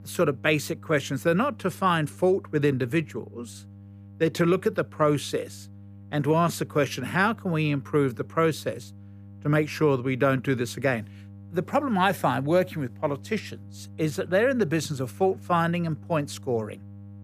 sort of basic questions. They're not to find fault with individuals, they're to look at the process and to ask the question how can we improve the process? To make sure that we don't do this again. The problem I find working with politicians is that they're in the business of fault finding and point scoring.